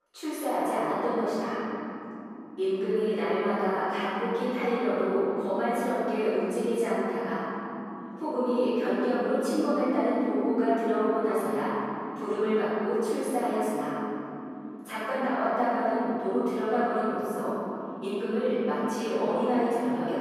출사하지 않았던 것이다. 임금이 날마다 간곡히 타일러도 거만스럽게 움직이지 않다가 후금이 변경으로 침범했다는 보고가 들어오고 나서야 부름을 받고 출사하였으나 잠깐 나왔다가는 도로 들어가 버림으로써 임금을 마치 어린아이처럼